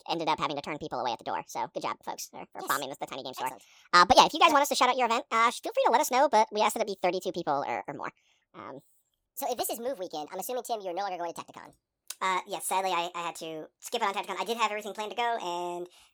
ended up having to turn people away at the door. So good job, folks, for, for yes. bombing the, the tiny game store. Excellent. Uh, but yeah, if you guys yeah. want us to shout out your event, uh, feel free to let us know, but we ask that it be 32 people or, or more. Um, so if this is Move Weekend, I'm assuming, Tim, you're no longer going to Tacticon. Uh, yes. Sadly, I, I had to skip it on Tacticon. I did have everything planned to go, and